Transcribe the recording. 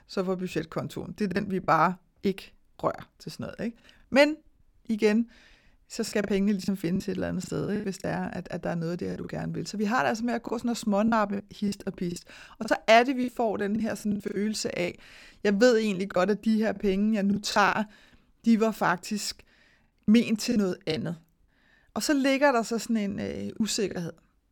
så får budgetkontoen. Det er den, vi bare ikke rører til sådan noget. Ikke? Men igen, så skal pengene ligesom findes et eller andet sted, ikke? hvis der er, at, at, der er noget af det du gerne vil. Så vi har det altså med at gå sådan og smånappe, hist og pist. Og så er det, vi får den her sådan følelse af, jeg ved egentlig godt, at de her penge, jeg nu tager, de var faktisk ment til noget andet. Og så ligger der så sådan en øh, usikkerhed